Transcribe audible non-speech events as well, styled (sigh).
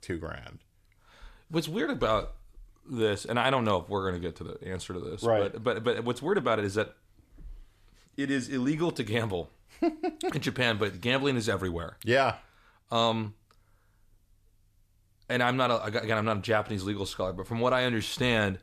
two grand. What's weird about yeah. this, and I don't know if we're going to get to the answer to this, right? But but, but what's weird about it is that it is illegal to gamble (laughs) in japan but gambling is everywhere yeah um, and i'm not a, again i'm not a japanese legal scholar but from what i understand